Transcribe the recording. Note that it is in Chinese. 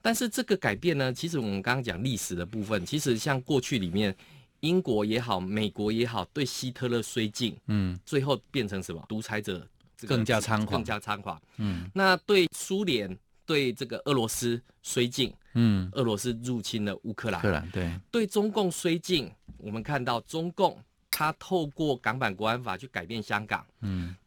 但是这个改变呢，其实我们刚刚讲历史的部分，其实像过去里面，英国也好，美国也好，对希特勒衰进，嗯，最后变成什么独裁者更加猖狂，更加猖狂，嗯，那对苏联。对这个俄罗斯衰进嗯，俄罗斯入侵了乌克兰，对对，中共衰进我们看到中共他透过港版国安法去改变香港，嗯